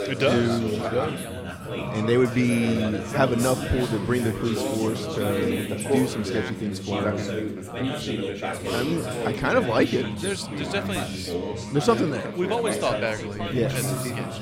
It does. To, it does. And they would be have enough pull to bring the police force to do some sketchy things for him. Yeah, I mean, I kind of like it. There's, there's definitely, there's something there. We've always thought Bagley yeah. had some sketch